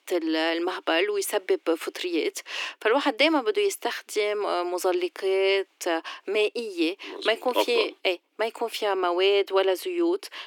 المهبل ويسبب فطريات فالواحد دائما بده يستخدم مزلقات مائيه مزبط. ما يكون فيه... ايه. ما فيها مواد ولا زيوت